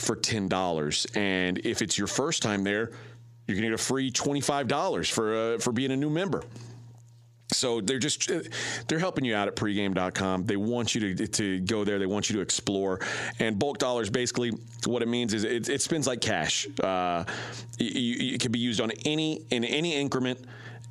for $10 and if it's your first time there you're gonna get a free $25 for uh, for being a new member so they're just they're helping you out at pregame.com they want you to to go there they want you to explore and bulk dollars basically what it means is it, it spends like cash uh it, it, it can be used on any in any increment